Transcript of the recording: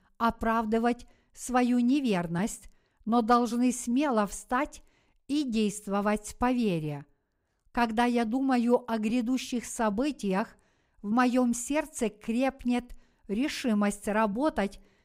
оправдывать свою неверность, но должны смело встать и действовать по вере. Когда я думаю о грядущих событиях, в моем сердце крепнет решимость